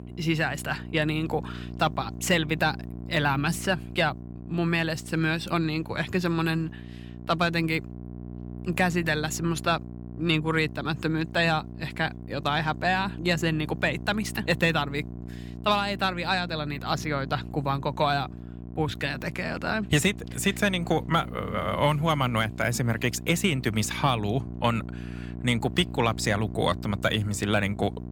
sisäistä ja niinku tapa selvitä elämässä. Ja mun mielestä se myös on niinku ehkä semmoinen tapa jotenkin käsitellä semmoista niinku riittämättömyyttä ja ehkä jotain häpeää. Ja sen niinku peittämistä, että ei tarvitse tarvi ajatella niitä asioita kuvan koko ajan. Tekee jotain. Ja sitten sit se, niinku, mä öö, oon huomannut, että esimerkiksi esiintymishalu on niinku, pikkulapsia luku ottamatta ihmisillä, niinku,